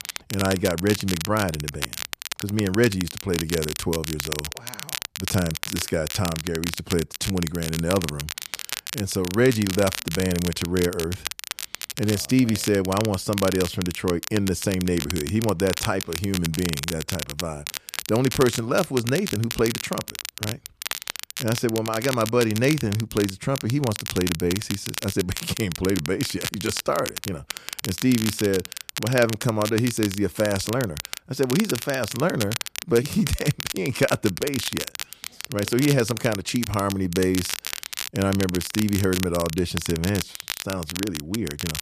And I got Reggie McBride in the band because me and Reggie used to play together at twelve years old. Wow. The time this guy, Tom Gary, used to play at the 20 grand in the other room. And so Reggie left the band and went to Rare Earth. And then oh, Stevie man. said, Well, I want somebody else from Detroit in the same neighborhood. He wants that type of human being, that type of vibe. The only person left was Nathan, who played the trumpet, right? And I said, Well, my, I got my buddy Nathan, who plays the trumpet. He wants to play the bass. He says, I said, But he can't play the bass yet. He just started, you know. And Stevie said, Well, have him come out there. He says, He's a fast learner. I said, Well, he's a fast learner, but he, didn't, he ain't got the bass yet. Right, so he had some kind of cheap harmony bass, and I remember Stevie heard him at an audition, and said, "Man, it sounds really weird," you know.